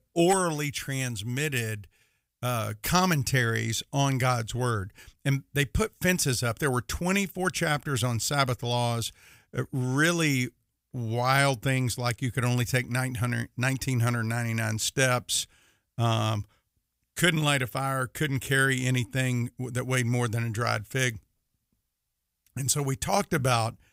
orally transmitted uh, commentaries on God's word, and they put fences up. There were twenty four chapters on Sabbath laws. It really wild things like you could only take nineteen hundred ninety nine steps um, couldn't light a fire couldn't carry anything that weighed more than a dried fig. and so we talked about